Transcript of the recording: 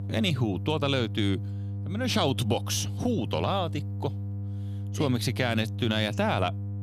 tuota löytyy tämmöinen shoutbox, huutolaatikko, suomeksi käännettynä ja täällä,